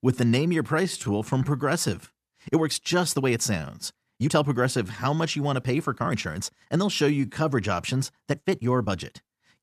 with the Name Your Price tool from Progressive. It works just the way it sounds. You tell Progressive how much you want to pay for car insurance, and they'll show you coverage options that fit your budget.